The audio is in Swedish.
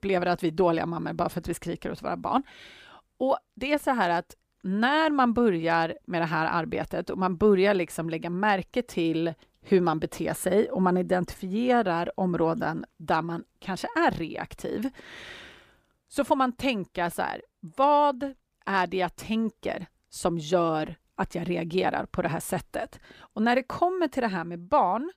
att vi är dåliga mammor bara för att vi skriker åt våra barn. Och det är så här att när man börjar med det här arbetet och man börjar liksom lägga märke till hur man beter sig, och man identifierar områden där man kanske är reaktiv, så får man tänka så här, vad är det jag tänker som gör att jag reagerar på det här sättet? Och när det kommer till det här med barn,